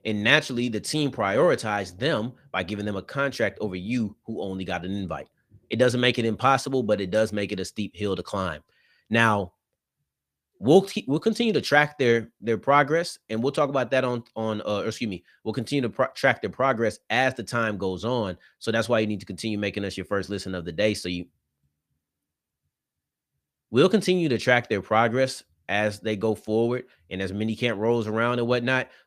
And naturally, the team prioritized them by giving them a contract over you who only got an invite. It doesn't make it impossible, but it does make it a steep hill to climb. Now, We'll, we'll continue to track their their progress and we'll talk about that on on uh, or excuse me we'll continue to pro- track their progress as the time goes on so that's why you need to continue making us your first listen of the day so you we'll continue to track their progress as they go forward and as mini camp rolls around and whatnot